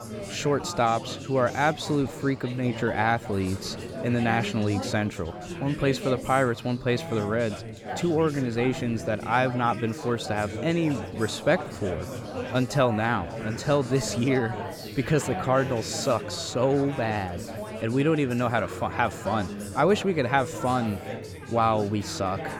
shortstops who are absolute freak of nature athletes in the National League Central. One place for the Pirates. One place for the Reds two organizations that i've not been forced to have any respect for until now until this year because the cardinals suck so bad and we don't even know how to fu- have fun i wish we could have fun while we suck